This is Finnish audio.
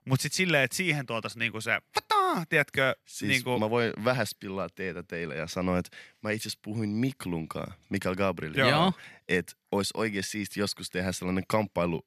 mutta sitten silleen, että siihen tuotas se... Niin kuin se Teetkö, siis niinku mä voin vähän teitä teille ja sanoa, että mä itse asiassa puhuin Miklunkaan, Mikael Gabriel. että ois oikein siisti joskus tehdä sellainen